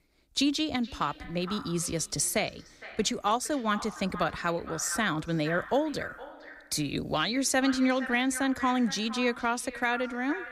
Gigi and Pop may be easiest to say. But you also want to think about how it will sound when they are older. Do you want your 17 year old grandson calling Gigi across a crowded room?